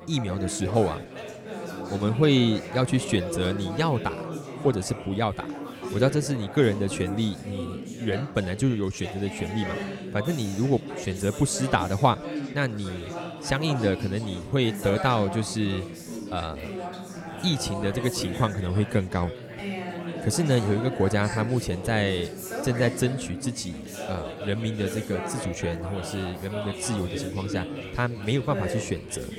疫苗的时候啊，我们会要去选择你要打或者是不要打。我知道这是你个人的权利，你人本来就有选择的权利嘛。反正你如果选择不施打的话，那你。相应的，可能你会得到就是，呃，疫情的这个情况可能会更高。可是呢，有一个国家，它目前在正在争取自己呃人民的这个自主权，或者是人民的自由的情况下，它没有办法去选择